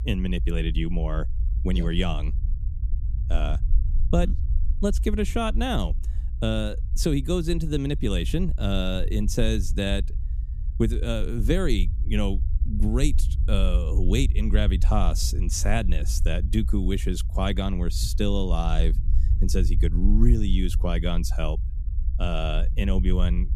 and manipulated you more when yeah. you were young. Uh, but mm. let's give it a shot now. Uh, so he goes into the manipulation uh, and says that with a uh, very you know. Great uh, weight in gravitas and sadness that Duku wishes Qui Gon were still alive, and says he could really use Qui Gon's help. Uh, and Obi Wan uh,